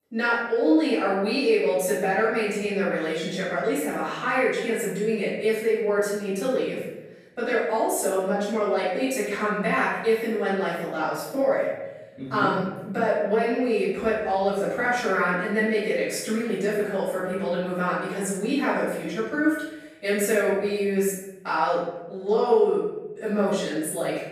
not only are we able to better maintain their relationship or at least have a higher chance of doing it if they were to need to leave but they're also much more likely to come back if and when life allows for it. Mm-hmm. Um, but when we put all of the pressure on and then make it extremely difficult for people to move on because we haven't future proofed. And so we use uh, low emotions like